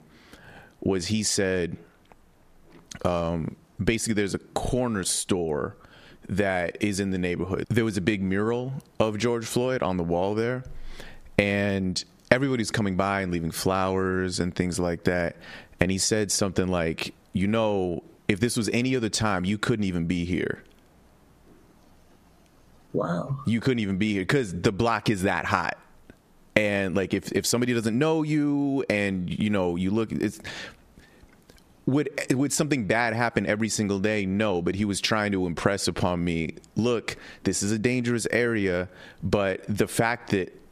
was he said um, basically there's a corner store that is in the neighborhood. There was a big mural of George Floyd on the wall there. And everybody's coming by and leaving flowers and things like that. And he said something like, "You know, if this was any other time, you couldn't even be here. Wow, you couldn't even be here because the block is that hot. And like, if, if somebody doesn't know you, and you know, you look, it's, would would something bad happen every single day? No. But he was trying to impress upon me, look, this is a dangerous area, but the fact that